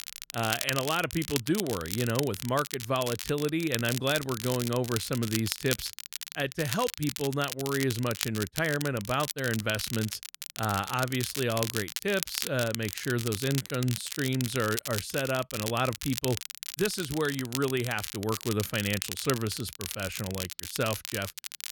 uh, and a lot of people do worry you know with market volatility and i'm glad we're going over some of these tips uh, to help people not worry as much in retirement about their investments uh, obviously, all great tips. Uh, make sure those income streams are are set up. And a lot of people, this is where you really have to work with a financial services professional like yourself, Jeff.